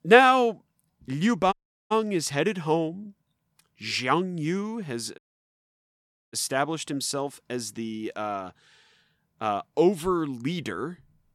now Liu Bang is headed home. Xiang Yu has established himself as the uh, uh, over leader,